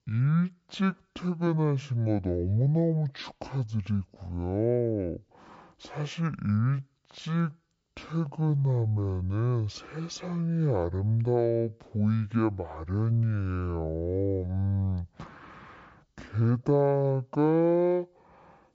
일찍 퇴근하신 거 너무너무 축하드리고요. 사실 일찍 퇴근하면 은 세상이 아름다워 보이게 마련이에요. 음, 게다가...